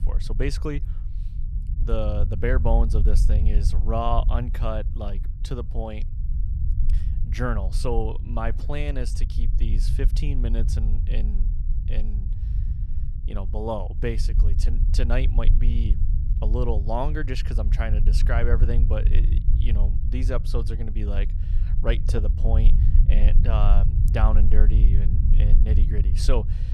So basically, the the bare bones of this thing is raw, uncut, like to the point journal. So my plan is to keep these 15 minutes and in, in in you know below. Basically, T- tonight might be a little longer just cuz i'm trying to describe everything but it, you know these episodes are going to be like right to the point and um down and dirty and, and nitty gritty so